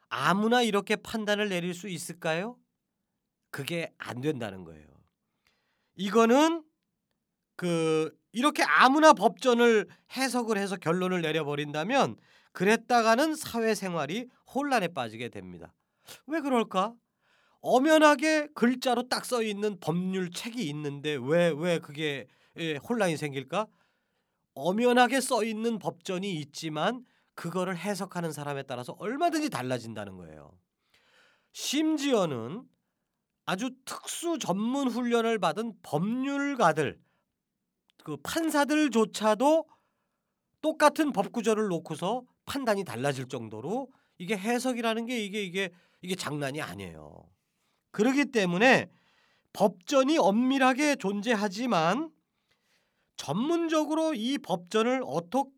아무나 이렇게 판단을 내릴 수 있을까요? 그게 안 된다는 거예요. 이거는 그, 이렇게 아무나 법전을 해석을 해서 결론을 내려버린다면, 그랬다가는 사회생활이 혼란에 빠지게 됩니다. 왜 그럴까? 엄연하게 글자로 딱써 있는 법률책이 있는데 왜, 왜 그게 혼란이 생길까? 엄연하게 써 있는 법전이 있지만 그거를 해석하는 사람에 따라서 얼마든지 달라진다는 거예요. 심지어는 아주 특수 전문 훈련을 받은 법률가들, 그 판사들조차도 똑같은 법구절을 놓고서 판단이 달라질 정도로 이게 해석이라는 게 이게, 이게, 이게 장난이 아니에요. 그렇기 때문에 법전이 엄밀하게 존재하지만 전문적으로 이 법전을